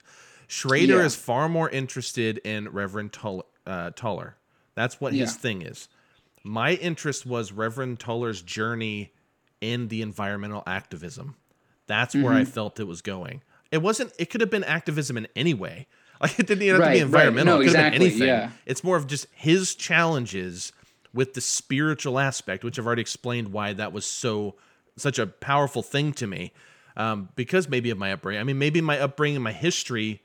schrader yeah. is far more interested in reverend toller Tull- uh, that's what yeah. his thing is my interest was reverend toller's journey in the environmental activism that's mm-hmm. where i felt it was going it wasn't it could have been activism in any way like it didn't even right, have to be environmental right. or no, it exactly. anything. Yeah. It's more of just his challenges with the spiritual aspect, which I've already explained why that was so, such a powerful thing to me um, because maybe of my upbringing. I mean, maybe my upbringing and my history